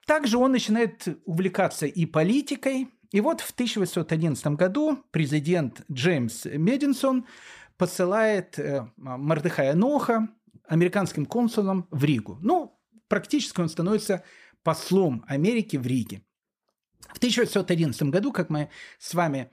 Также он начинает увлекаться и политикой. И вот в 1811 году президент Джеймс Мединсон посылает Мардыхая Ноха американским консулом в Ригу. Ну, практически он становится послом Америки в Риге. В 1811 году, как мы с вами